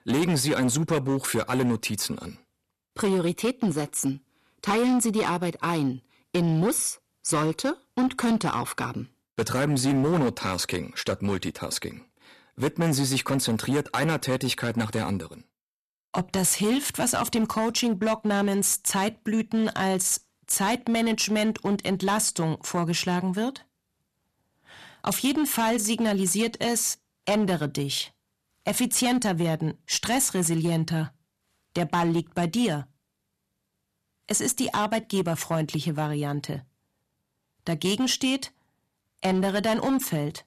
Legen Sie ein Superbuch für alle Notizen an. Prioritäten setzen. Teilen Sie die Arbeit ein. In muss, sollte und könnte Aufgaben. Betreiben Sie Monotasking statt Multitasking. Widmen Sie sich konzentriert einer Tätigkeit nach der anderen. Ob das hilft, was auf dem Coaching-Blog namens Zeitblüten als Zeitmanagement und Entlastung vorgeschlagen wird? Auf jeden Fall signalisiert es, ändere dich. Effizienter werden, stressresilienter. Der Ball liegt bei dir. Es ist die arbeitgeberfreundliche Variante. Dagegen steht, ändere dein Umfeld.